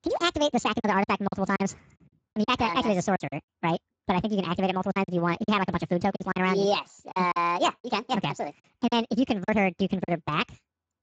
can you activate the sack another artifact multiple times? I mean, you act uh, no. activate as a sorcerer, right? But I think you can activate it multiple times if you want. If you had like a bunch of food tokens lying around, yes, you. Uh, yeah, you can, yeah, okay, absolutely. And then if you convert her, do you convert her back?